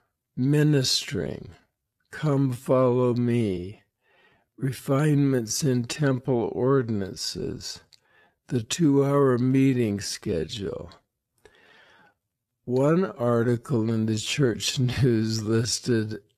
ministering, come follow me, refinements in temple ordinances, the two hour meeting schedule. One article in the church news listed